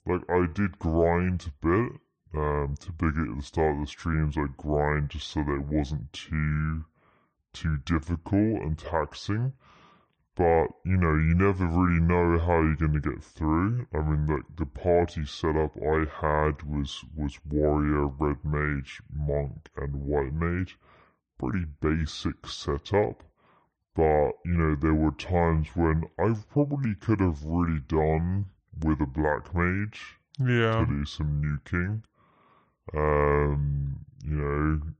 like I did grind a bit. Um typically at the start of the streams, I grind just so that it wasn't too too difficult and taxing. But you know, you never really know how you're gonna get through. I mean like the party setup I had was was warrior, red mage, monk, and white mage. Pretty basic setup. But you know, there were times when I probably could have really done with a black mage yeah to do some nuking. Um, you know, uh